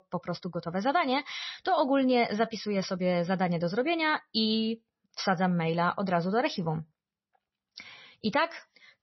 po prostu gotowe zadanie. To ogólnie zapisuję sobie zadanie do zrobienia i wsadzam maila od razu do archiwum. I tak,